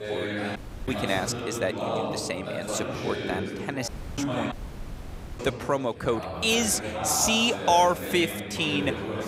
we can ask is that you do the same and support them. Tennis point.com. The promo code is CR15.